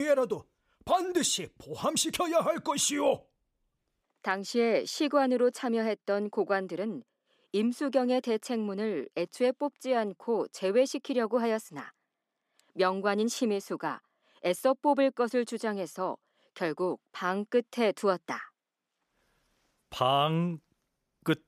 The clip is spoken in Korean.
반드시 포함시켜야 할 것이오 당시에 시관으로 참여했던 고관들은 임수경의 대책문을 애초에 뽑지 않고 제외시키려고 하였으나 명관인 심희수가 애써 뽑을 것을 주장해서 결국 방 끝에 두었다. 방